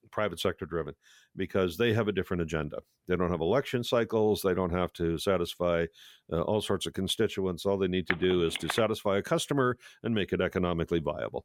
private sector driven because they have a different agenda they don't have election cycles they don't have to satisfy uh, all sorts of constituents all they need to do is to satisfy a customer and make it economically viable